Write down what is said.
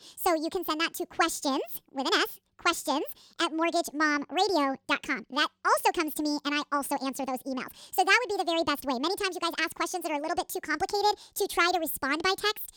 So you can send that to questions with an S, questions at mortgagemomradio.com. That is also comes to me, and I also answer those emails. So that would be the very best way. Many times, you guys ask questions that are a little bit too complicated to try to respond by text.